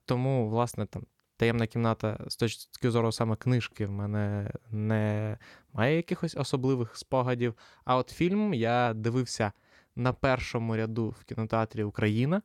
тому, власне, там, таємна кімната з точки зору саме книжки в мене не має якихось особливих спогадів, а от фільм я дивився. На першому ряду в кінотеатрі Україна